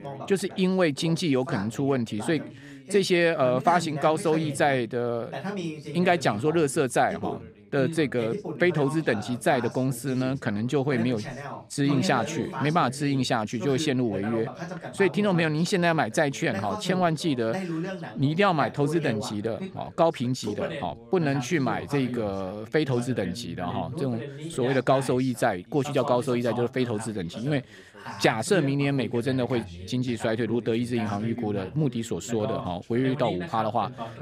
就是因为经济有可能出问题，所以这些呃发行高收益债的，应该讲说垃圾债哈的这个非投资等级债的公司呢，可能就会没有支应下去，没办法支应下去，就会陷入违约。所以听众朋友，您现在买债券哈，千万记得你一定要买投资等级的哈，高评级的哈，不能去买这个非投资等级的哈，这种所谓的高收益债，过去叫高收益债就是非投资等级，因为。假设明年美国真的会经济衰退，如德意志银行预估的，穆迪所说的哈，回退到五趴的话